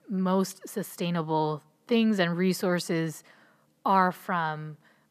most sustainable things and resources are from